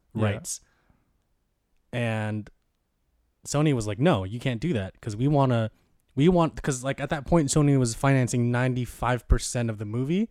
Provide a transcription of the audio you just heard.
rights. And Sony was like, "No, you can't do that because we, we want to we want because like at that point Sony was financing 95% of the movie